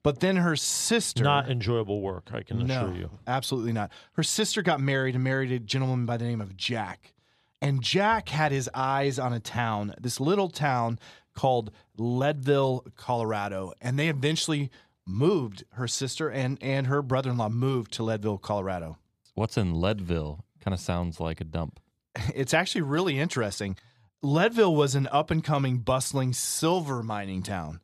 But then her sister not enjoyable work, I can no, assure you. Absolutely not. Her sister got married and married a gentleman by the name of Jack. And Jack had his eyes on a town, this little town called Leadville, Colorado. And they eventually moved, her sister and, and her brother in law moved to Leadville, Colorado. What's in Leadville? Kind of sounds like a dump. It's actually really interesting. Leadville was an up and coming, bustling silver mining town.